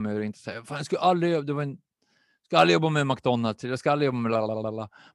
med och inte säga, jag skulle aldrig, det ska jobba med McDonalds, jag ska aldrig jobba med lalalala.